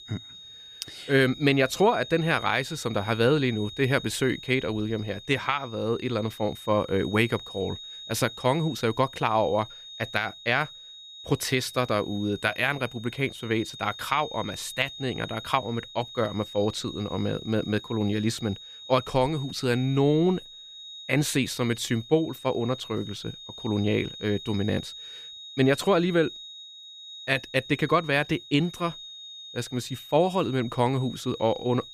Mm. Men jeg tror, at den her rejse, som der har været lige nu, det her besøg Kate og William her, det har været et eller andet form for wake-up-call. Altså, Kongehuset er jo godt klar over, at der er protester derude, der er en republikansk bevægelse, der er krav om erstatning, og der er krav om et opgør med fortiden og med, med, med kolonialismen. Og at Kongehuset er nogen anses som et symbol for undertrykkelse og kolonial øh, dominans. Men jeg tror alligevel, at, at det kan godt være, at det ændrer hvad skal man sige forholdet mellem kongehuset og, un-